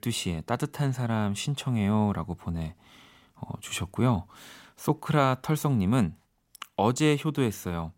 12시에 따뜻한 사람 신청해요 라고 보내주셨고요. 소크라 털성님은 어제 효도했어요.